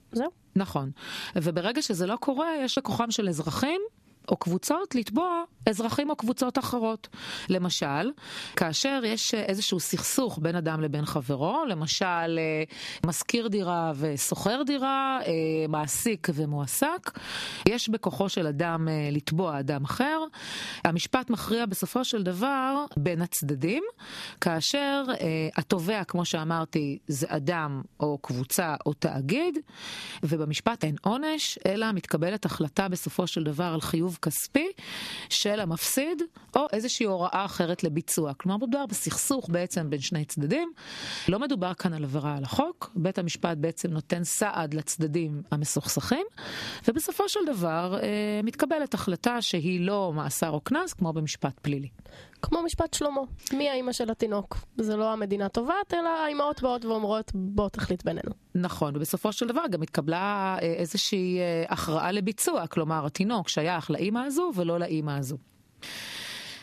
נכון. וברגע שזה לא קורה, יש לכוחם של אזרחים או קבוצות לתבוע אזרחים או קבוצות אחרות. למשל, כאשר יש איזשהו סכסוך בין אדם לבין חברו, למשל, מזכיר דירה ושוכר דירה, מעסיק ומועסק, יש בכוחו של אדם לתבוע אדם אחר. המשפט מכריע בסופו של דבר בין הצדדים, כאשר uh, התובע, כמו שאמרתי, זה אדם או קבוצה או תאגיד, ובמשפט אין עונש, אלא מתקבלת החלטה בסופו של דבר על חיוב כספי של המפסיד. או איזושהי הוראה אחרת לביצוע. כלומר, מדובר בסכסוך בעצם בין שני צדדים. לא מדובר כאן על עבירה על החוק. בית המשפט בעצם נותן סעד לצדדים המסוכסכים, ובסופו של דבר מתקבלת החלטה שהיא לא מאסר או קנס, כמו במשפט פלילי. כמו משפט שלמה. מי האמא של התינוק? זה לא המדינה טובעת, אלא האמהות באות ואומרות בוא תחליט בינינו. נכון, ובסופו של דבר גם התקבלה איזושהי הכרעה לביצוע. כלומר, התינוק שייך לאמא הזו ולא לאמא הזו.